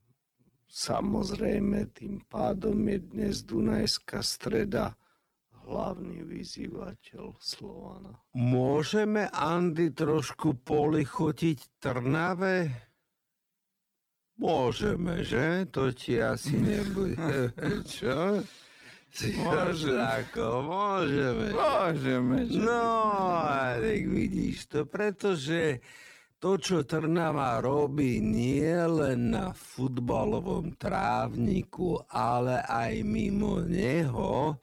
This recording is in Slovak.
samozrejme tým pádom je dnes Dunajská streda hlavný vyzývateľ Slovana. Môžeme Andy trošku polichotiť Trnave? Môžeme, že? To ti asi nebude... čo? Môžem. Ťa, ako môžeme, môžeme. Že? No a tak vidíš to, pretože to, čo Trnava robí, nie len na futbalovom trávniku, ale aj mimo neho,